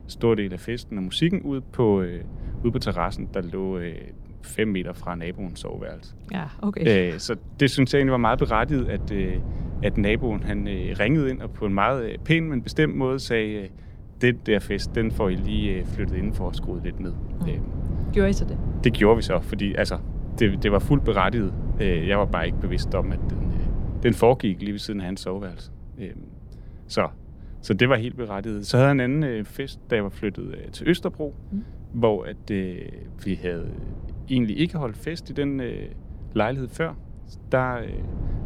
store del af festen og musikken ud på, øh, på terrassen, der lå øh, fem meter fra naboens soveværelse. Ja, okay. Æ, så det synes jeg egentlig var meget berettiget, at øh, at naboen han ringede ind og på en meget øh, pæn, men bestemt måde sagde, øh, den der fest, den får I lige øh, flyttet for at skrue lidt ned. Mm. Æm, gjorde I så det? Det gjorde vi så, fordi altså, det, det var fuldt berettigt. Æ, jeg var bare ikke bevidst om, at den, øh, den foregik lige ved siden af hans soveværelse. Æm, så. Så det var helt berettiget. Så havde jeg en anden fest, da jeg var flyttet til Østerbro, mm. hvor at, øh, vi havde egentlig ikke holdt fest i den øh, lejlighed før. Der øh,